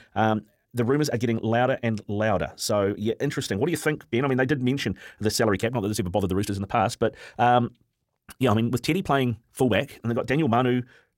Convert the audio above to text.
the rumours are getting louder and louder. So, yeah, interesting. What do you think, Ben? I mean, they did mention the salary cap. Not that this ever bothered the Roosters in the past. But, um, yeah, I mean, with Teddy playing fullback, and they've got Daniel Manu